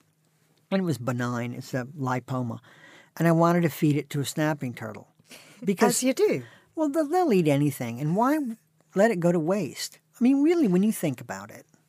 and it was benign. It's a lipoma. And I wanted to feed it to a snapping turtle. Because As you do. Well, they'll, they'll eat anything. And why let it go to waste? I mean, really, when you think about it,